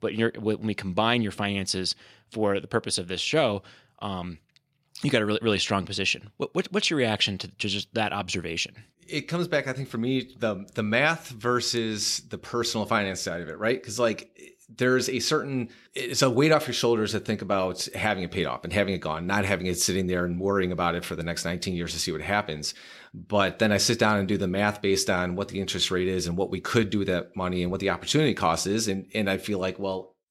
But when we combine your finances for the purpose of this show. Um, you got a really, really strong position. What, what, what's your reaction to, to just that observation? It comes back, I think, for me, the the math versus the personal finance side of it, right? Because like, there's a certain it's a weight off your shoulders to think about having it paid off and having it gone, not having it sitting there and worrying about it for the next 19 years to see what happens. But then I sit down and do the math based on what the interest rate is and what we could do with that money and what the opportunity cost is, and and I feel like, well,